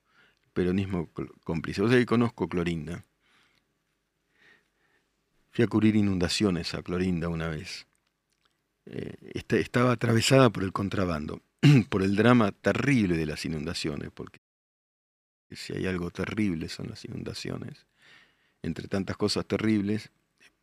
Peronismo cl- cómplice. O sea conozco Clorinda. Fui a cubrir inundaciones a Clorinda una vez. Eh, está, estaba atravesada por el contrabando, por el drama terrible de las inundaciones, porque si hay algo terrible son las inundaciones, entre tantas cosas terribles,